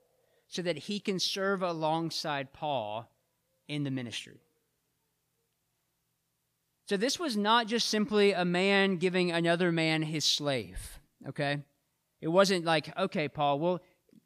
so that he can serve alongside Paul in the ministry. So this was not just simply a man giving another man his slave, okay? It wasn't like, okay, Paul, well,